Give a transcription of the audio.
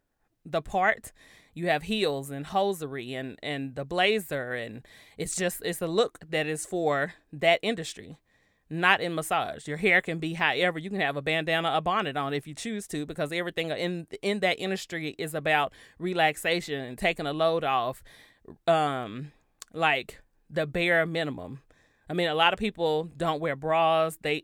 the part you have heels and hosiery and, and the blazer and it's just it's a look that is for that industry not in massage your hair can be however you can have a bandana a bonnet on if you choose to because everything in in that industry is about relaxation and taking a load off um like the bare minimum i mean a lot of people don't wear bras they